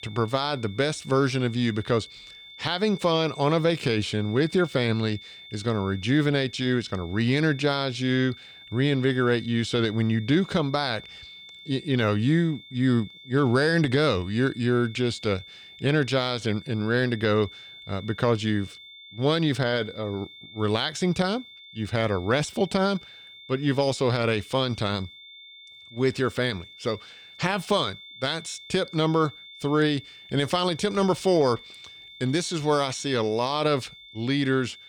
provide the best version of you. Because having fun on a vacation with your family is going to rejuvenate you, it's going to re-energize you, reinvigorate you, so that when you do come back you know you, you, you're raring to go you're, you're just uh, energized and, and raring to go uh, because you've one, you've had a relaxing time you've had a restful time but you've also had a fun time with your family so have fun that's tip number three and then finally tip number four and this is where i see a lot of leaders